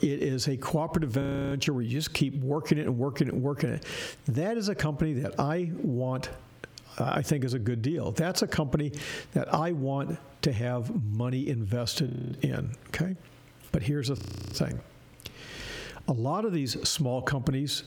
It is a cooperative venture where you just keep working it and working it and working it. That is a company that I want, I think is a good deal. That's a company that I want to have money invested in. Okay? But here's the thing a lot of these small companies,